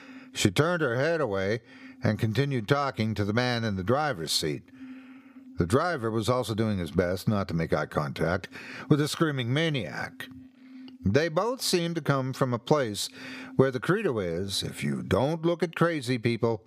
she turned her head away and continued talking to the man in the driver's seat the driver was also doing his best not to make eye contact with the screaming maniac. they both seemed to come from a place where the credo is if you don't look at crazy people